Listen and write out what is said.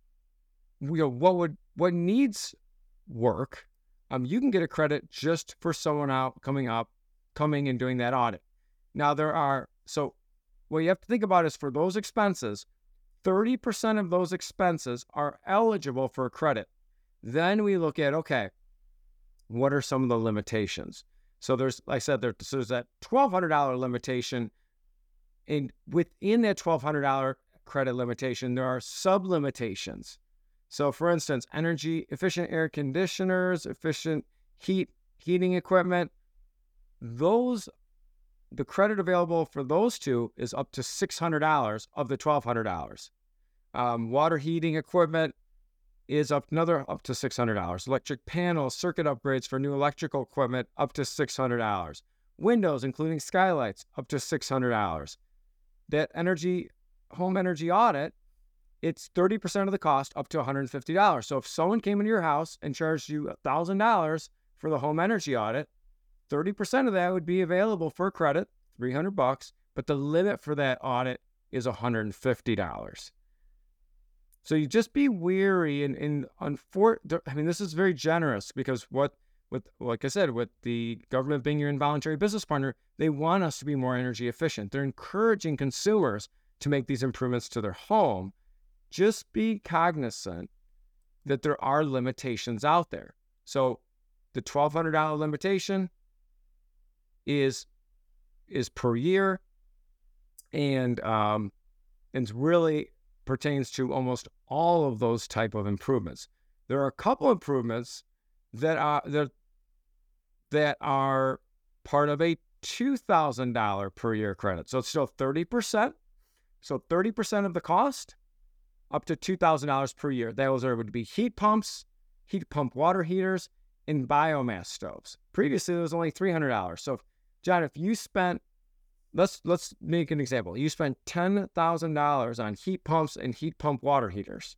you know, what would what needs work, um, you can get a credit just for someone out coming up, coming and doing that audit. Now there are so what you have to think about is for those expenses. 30% of those expenses are eligible for a credit. Then we look at okay, what are some of the limitations? So there's, like I said, there's that $1,200 limitation. And within that $1,200 credit limitation, there are sub limitations. So, for instance, energy efficient air conditioners, efficient heat, heating equipment, those, the credit available for those two is up to $600 of the $1,200. Um, water heating equipment is up another up to $600 electric panels circuit upgrades for new electrical equipment up to $600 windows including skylights up to $600 that energy home energy audit it's 30% of the cost up to $150 so if someone came into your house and charged you $1000 for the home energy audit 30% of that would be available for credit $300 bucks, but the limit for that audit is $150 so you just be weary and, in, in, in I mean, this is very generous because what, with like I said, with the government being your involuntary business partner, they want us to be more energy efficient. They're encouraging consumers to make these improvements to their home. Just be cognizant that there are limitations out there. So the $1,200 limitation is is per year and um, it's really... Pertains to almost all of those type of improvements. There are a couple improvements that are that are part of a two thousand dollar per year credit. So it's still thirty percent. So thirty percent of the cost, up to two thousand dollars per year. That are going to be heat pumps, heat pump water heaters, and biomass stoves. Previously, it was only three hundred dollars. So if, John, if you spent. Let's, let's make an example you spend $10000 on heat pumps and heat pump water heaters